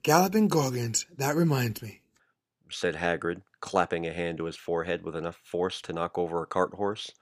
Galloping Gorgons, that reminds me, said Hagrid, clapping a hand to his forehead with enough force to knock over a cart horse.